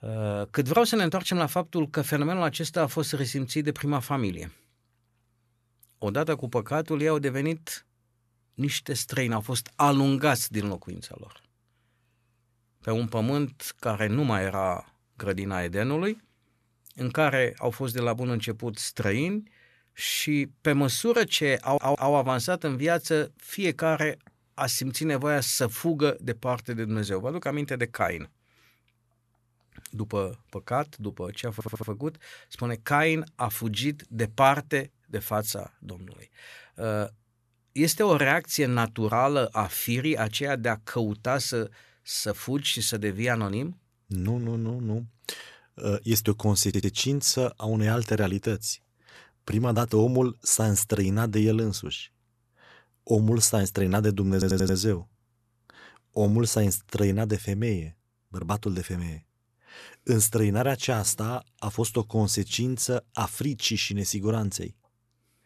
Cât vreau să ne întoarcem la faptul că fenomenul acesta a fost resimțit de prima familie. Odată cu păcatul, ei au devenit niște străini, au fost alungați din locuința lor. Pe un pământ care nu mai era grădina Edenului, în care au fost de la bun început străini, și pe măsură ce au avansat în viață, fiecare a simțit nevoia să fugă departe de Dumnezeu. Vă aduc aminte de Cain după păcat, după ce a făcut, spune Cain a fugit departe de fața Domnului. Este o reacție naturală a firii aceea de a căuta să să fugi și să devii anonim? Nu, nu, nu, nu. Este o consecință a unei alte realități. Prima dată omul s-a înstrăinat de el însuși. Omul s-a înstrăinat de Dumnezeu. Omul s-a înstrăinat de femeie, bărbatul de femeie. În străinarea aceasta a fost o consecință a fricii și nesiguranței.